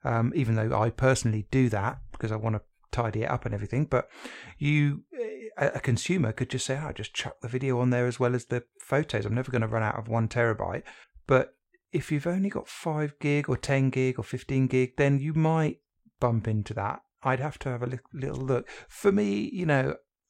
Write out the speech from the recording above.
even though I personally do that because I want to tidy it up and everything. But you, a, a consumer could just say, oh, I just chuck the video on there as well as the photos. I'm never going to run out of one terabyte. But if you've only got five gig or ten gig or fifteen gig, then you might bump into that. I'd have to have a little look. For me, you know,